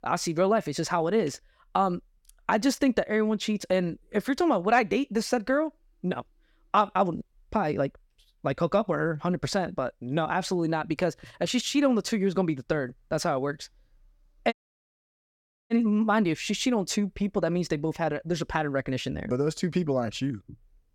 i see real life it's just how it is um i just think that everyone cheats and if you're talking about would i date this said girl no i, I would probably like like hook up with or 100 but no absolutely not because if she's cheating on the two years gonna be the third that's how it works and mind you, if she sheet on two people, that means they both had a there's a pattern recognition there. But those two people aren't you.